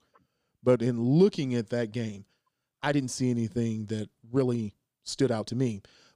But in looking at that game, I didn't see anything that really stood out to me.